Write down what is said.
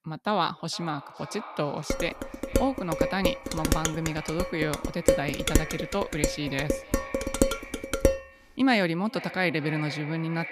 または星マークポチッと押して多くの方にこの番組が届くようお手伝いいただけると嬉しいです今よりもっと高いレベルの自分にな